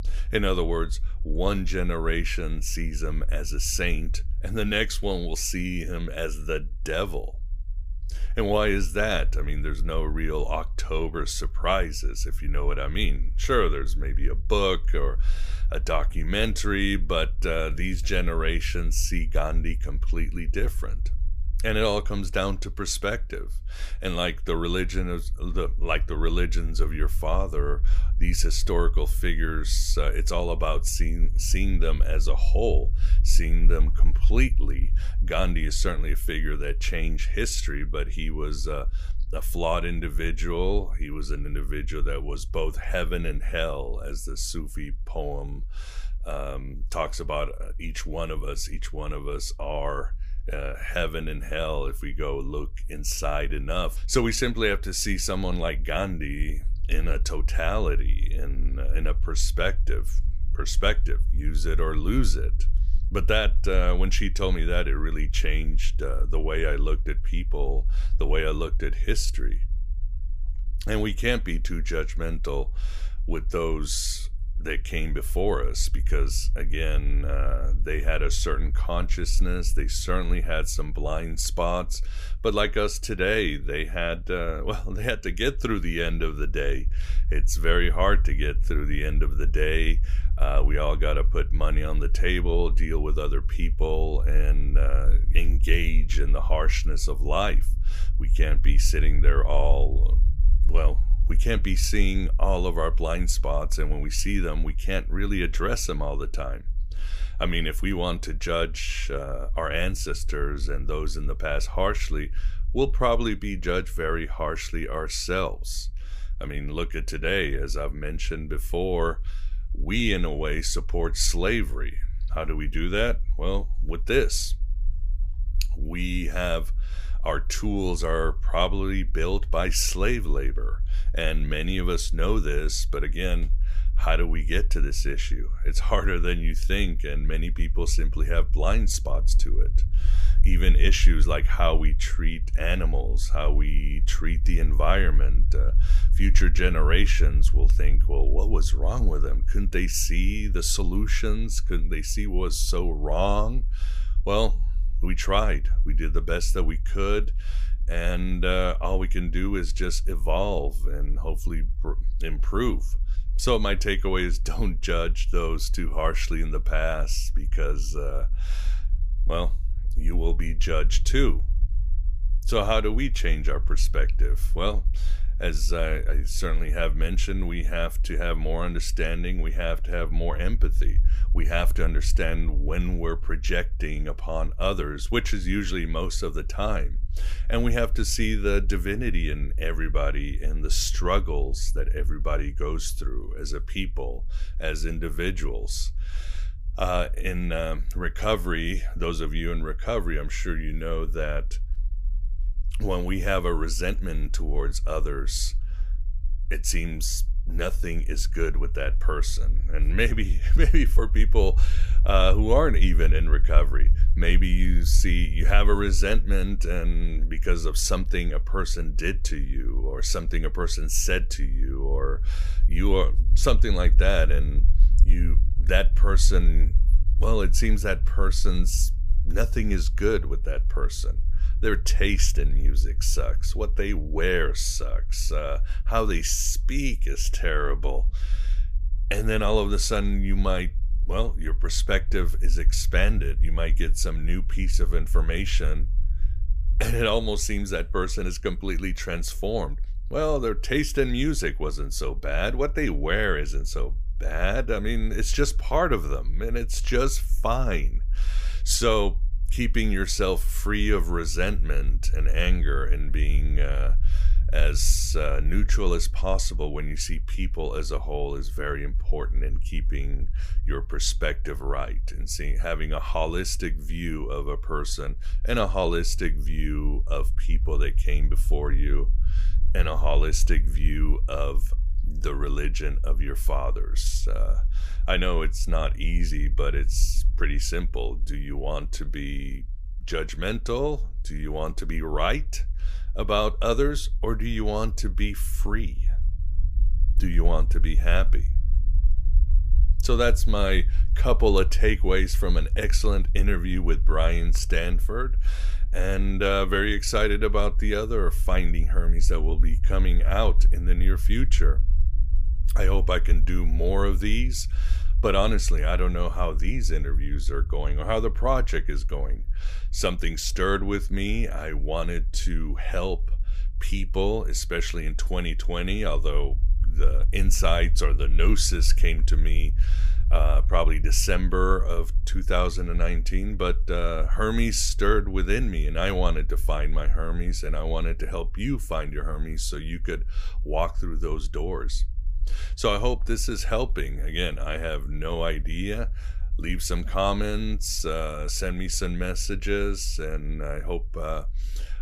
In other words, one generation sees him as a saint, and the next one will see him as the devil. And why is that? I mean, there's no real October surprises, if you know what I mean. Sure, there's maybe a book or a documentary, but uh, these generations see Gandhi completely different and it all comes down to perspective and like the religion of the like the religions of your father these historical figures uh, it's all about seeing seeing them as a whole seeing them completely gandhi is certainly a figure that changed history but he was a, a flawed individual he was an individual that was both heaven and hell as the sufi poem um talks about each one of us each one of us are uh, heaven and Hell, if we go look inside enough, so we simply have to see someone like Gandhi in a totality in uh, in a perspective perspective, use it or lose it but that uh when she told me that it really changed uh, the way I looked at people, the way I looked at history, and we can't be too judgmental with those. That came before us because again, uh, they had a certain consciousness. They certainly had some blind spots, but like us today, they had, uh, well, they had to get through the end of the day. It's very hard to get through the end of the day. Uh, we all got to put money on the table, deal with other people and, uh, engage in the harshness of life. We can't be sitting there all, well, we can't be seeing all of our blind spots, and when we see them, we can't really address them all the time. I mean, if we want to judge uh, our ancestors and those in the past harshly, we'll probably be judged very harshly ourselves. I mean, look at today, as I've mentioned before, we in a way support slavery. How do we do that? Well, with this. We have. Our tools are probably built by slave labor. And many of us know this. But again, how do we get to this issue? It's harder than you think. And many people simply have blind spots to it. Even issues like how we treat animals, how we treat the environment. Uh, future generations will think, well, what was wrong with them? Couldn't they see the solutions? Couldn't they see what was so wrong? Well, we tried. We did the best that we could. And uh, all we can do is just evolve and hopefully pr- improve. So, my takeaway is don't judge those too harshly in the past because, uh, well, you will be judged too. So, how do we change our perspective? Well, as I, I certainly have mentioned we have to have more understanding we have to have more empathy we have to understand when we're projecting upon others which is usually most of the time and we have to see the divinity in everybody and the struggles that everybody goes through as a people as individuals uh, in uh, recovery those of you in recovery i'm sure you know that when we have a resentment towards others, it seems nothing is good with that person. And maybe, maybe for people uh, who aren't even in recovery, maybe you see you have a resentment and because of something a person did to you or something a person said to you or you are something like that. And you, that person, well, it seems that person's nothing is good with that person. Their taste in music sucks. What they wear sucks. Uh, how they speak is terrible. And then all of a sudden, you might, well, your perspective is expanded. You might get some new piece of information. And it almost seems that person is completely transformed. Well, their taste in music wasn't so bad. What they wear isn't so bad. I mean, it's just part of them and it's just fine. So keeping yourself free of resentment and anger and being uh, as uh, neutral as possible when you see people as a whole is very important in keeping your perspective right and seeing having a holistic view of a person and a holistic view of people that came before you and a holistic view of the religion of your fathers. Uh, i know it's not easy, but it's pretty simple. do you want to be judgmental? do you want to be right about others? or do you want to be free? do you want to be happy? so that's my couple of takeaways from an excellent interview with brian stanford. and uh, very excited about the other finding hermes that will be coming out in the near future. I hope I can do more of these, but honestly, I don't know how these interviews are going or how the project is going. Something stirred with me. I wanted to help people, especially in 2020, although the insights or the gnosis came to me, uh, probably December of 2019, but, uh, Hermes stirred within me and I wanted to find my Hermes and I wanted to help you find your Hermes so you could walk through those doors. So, I hope this is helping. Again, I have no idea. Leave some comments, uh, send me some messages, and I hope uh,